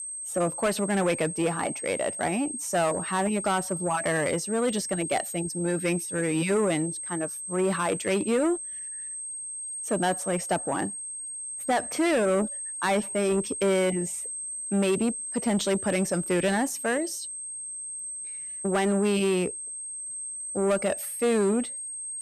so of course we're going to wake up dehydrated right so having a glass of water is really just going to get things moving through you and kind of rehydrate you so that's like step one step two i think is maybe potentially putting some food in us first when we look at food